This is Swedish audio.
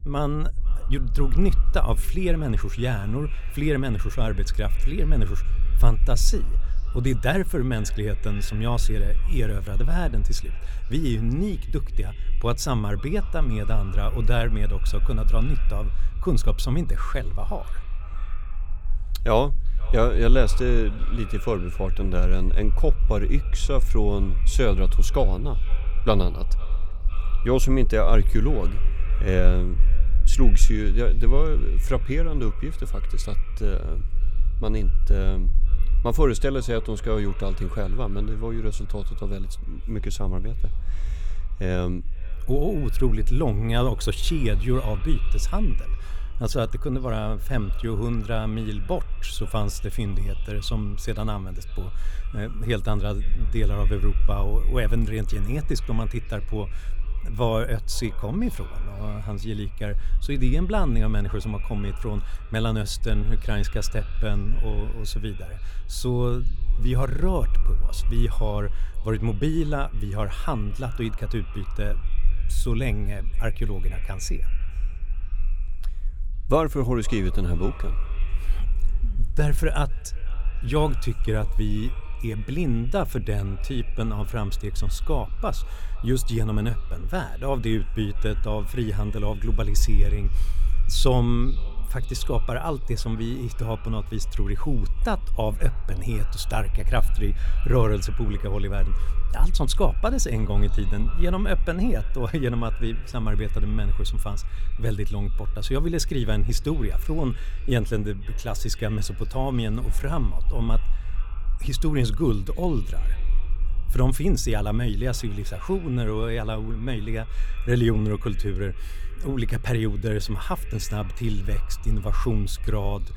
man drog nytta av fler människors hjärnor, fler människors arbetskraft, fler människors fantasi. Och det är därför mänskligheten som jag ser det erövrade världen till slut. Vi är unikt duktiga på att samarbeta med andra och därmed också kunna dra nytta av kunskap som vi inte själva har. Ja jag, jag läste lite i förbifarten där, en, en kopparyxa från södra Toscana bland annat. Jag som inte är arkeolog, eh, slogs ju, det, det var frapperande uppgifter faktiskt. att eh, Man inte, eh, man föreställer sig att de ska ha gjort allting själva men det var ju resultatet av väldigt mycket samarbete. Eh, och otroligt långa också kedjor av byteshandel. Alltså att det kunde vara 50-100 mil bort så fanns det fyndigheter som sedan användes på helt andra delar av Europa och, och även rent genetiskt om man tittar på var Ötzi kom ifrån och hans gelikar så är det en blandning av människor som har kommit från Mellanöstern, Ukrainska steppen och, och så vidare. Så vi har rört på oss, vi har varit mobila, vi har handlat och idkat utbyte så länge arkeologerna kan se. Varför har du skrivit den här boken? Därför att jag tycker att vi är blinda för den typen av framsteg som skapas just genom en öppen värld. Av det utbytet, av frihandel, av globalisering som faktiskt skapar allt det som vi inte har på något vis tror är hotat av öppenhet och starka krafter i rörelse på olika håll i världen. Allt sånt skapades en gång i tiden genom öppenhet och genom att vi samarbetade med människor som fanns väldigt långt borta. Så jag ville skriva en historia från egentligen det klassiska Mesopotamien och framåt om att historiens guldåldrar för de finns i alla möjliga civilisationer och i alla möjliga religioner och kulturer. Olika perioder som haft en snabb tillväxt, innovationsgrad,